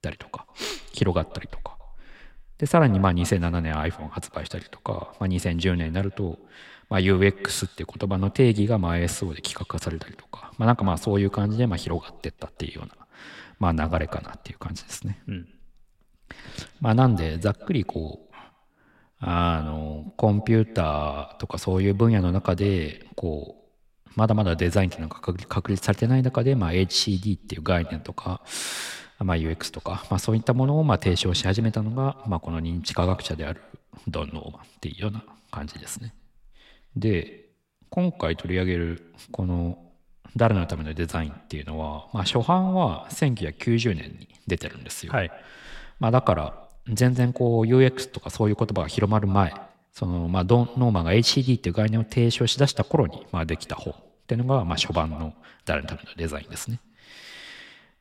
たりとか、広がったりとか。さらにまあ2007年 iPhone 発売したりとか、まあ、2010年になるとまあ UX っていう言葉の定義が ISO で企画化されたりとか、まあ、なんかまあそういう感じでまあ広がってったっていうようなまあ流れかなっていう感じですね。うんまあ、なんでざっくりこうあのコンピューターとかそういう分野の中でこうまだまだデザインっていうのが確立されてない中で、まあ、HCD っていう概念とか、まあ、UX とか、まあ、そういったものをまあ提唱し始めたのが、まあ、この認知科学者であるドン・ノーマンっていうような感じですね。で今回取り上げるこの「誰のためのデザイン」っていうのは、まあ、初版は1990年に出てるんですよ。はいまあ、だから全然こう UX とかそういう言葉が広まる前。そのまあ、ノーマンが HD っていう概念を提唱しだした頃に、まあ、できた本っていうのが、まあ、初版の誰のためのデザインですね